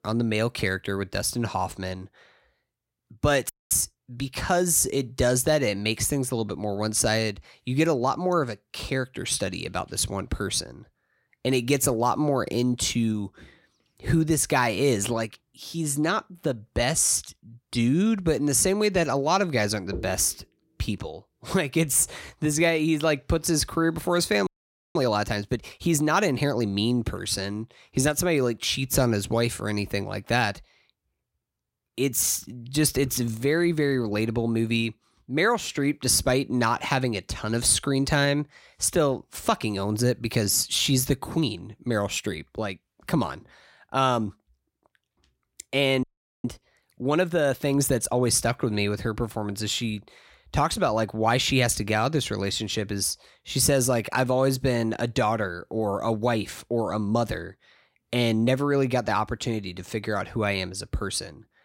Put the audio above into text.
on the male character with Dustin Hoffman. But because it does that, it makes things a little bit more one sided. You get a lot more of a character study about this one person. And it gets a lot more into who this guy is. Like, he's not the best dude, but in the same way that a lot of guys aren't the best people. Like, it's this guy, he's like puts his career before his family a lot of times, but he's not an inherently mean person. He's not somebody who like cheats on his wife or anything like that. It's just, it's a very, very relatable movie. Meryl Streep, despite not having a ton of screen time, still fucking owns it because she's the queen, Meryl Streep. Like, come on. Um, and one of the things that's always stuck with me with her performance is she talks about like why she has to get out this relationship is she says like I've always been a daughter or a wife or a mother, and never really got the opportunity to figure out who I am as a person.